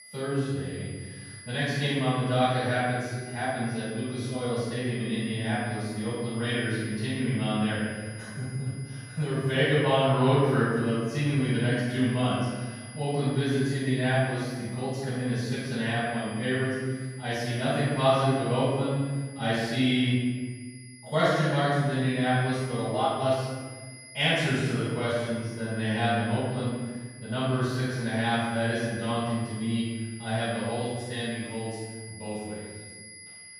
Thursday the next game on the docket happens at lucas oil stadium in indianapolis the oakland raiders continuing on their, their vagabond road trip for the seemingly the next two months oakland visits indianapolis the colts come in as six and a half point favorites i see nothing positive with oakland i see question marks with indianapolis but a lot less answers to the questions than they have in oakland the number is six and a half that isn't daunting to me I have the whole standing Colts both ways.